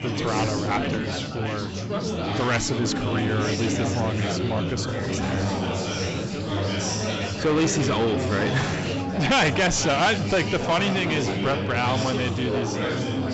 the Toronto Raptors for the rest of his career, or at least as long as Marcus is there. So at least he's old, right? yeah, I guess so. I like the funny thing is Brett Brown when they do these